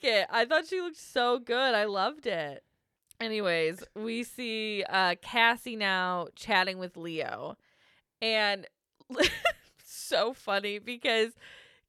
it i thought she looked so good i loved it anyways we see uh, cassie now chatting with leo and so funny because